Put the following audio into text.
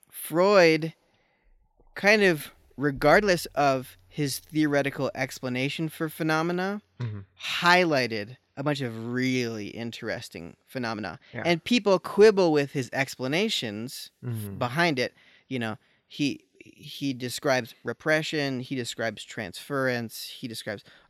Freud, kind of regardless of his theoretical explanation for phenomena. Mm-hmm highlighted a bunch of really interesting phenomena yeah. and people quibble with his explanations mm-hmm. behind it you know he he describes repression he describes transference he describes